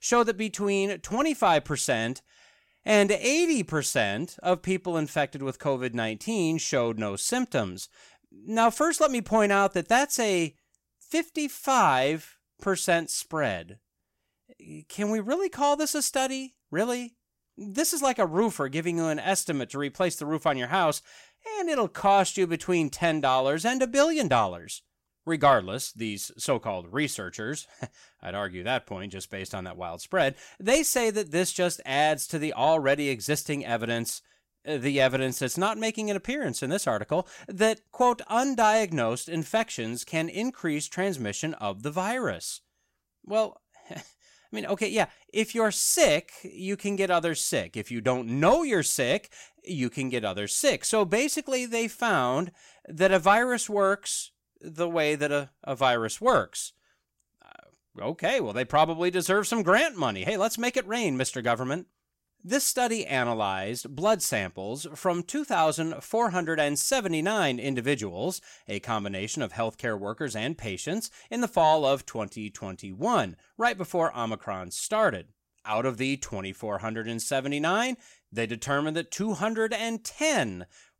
showed that between 25% and 80% of people infected with COVID-19 showed no symptoms. Now, first, let me point out that that's a 55. Percent spread. Can we really call this a study? Really? This is like a roofer giving you an estimate to replace the roof on your house, and it'll cost you between $10 and a billion dollars. Regardless, these so called researchers, I'd argue that point just based on that wild spread, they say that this just adds to the already existing evidence. The evidence that's not making an appearance in this article that, quote, undiagnosed infections can increase transmission of the virus. Well, I mean, okay, yeah, if you're sick, you can get others sick. If you don't know you're sick, you can get others sick. So basically, they found that a virus works the way that a, a virus works. Uh, okay, well, they probably deserve some grant money. Hey, let's make it rain, Mr. Government. This study analyzed blood samples from 2,479 individuals, a combination of healthcare workers and patients, in the fall of 2021, right before Omicron started. Out of the 2,479, they determined that 210